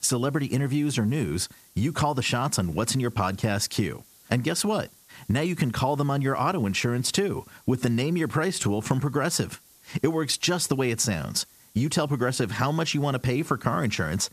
celebrity interviews or news, you call the shots on what's in your podcast queue. And guess what? Now you can call them on your auto insurance too with the Name Your Price tool from Progressive. It works just the way it sounds. You tell Progressive how much you want to pay for car insurance,